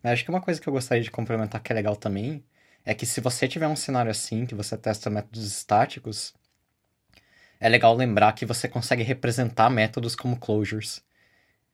Mas eu Acho que uma coisa que eu gostaria de complementar que é legal também é que, se você tiver um cenário assim, que você testa métodos estáticos, é legal lembrar que você consegue representar métodos como closures.